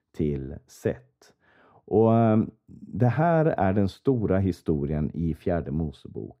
till Seth. Och Det här är den stora historien i fjärde